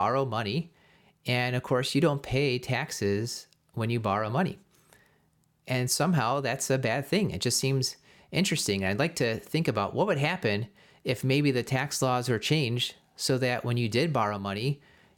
money, and of course, you don't pay taxes when you borrow money. And somehow, that's a bad thing. It just seems interesting. I'd like to think about what would happen if maybe the tax laws were changed so that when you did borrow money,